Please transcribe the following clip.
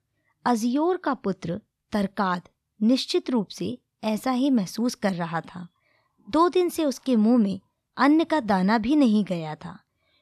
अजियोर का पुत्र तरकाद निश्चित रूप से ऐसा ही महसूस कर रहा था दो दिन से उसके मुंह में अन्न का दाना भी नहीं गया था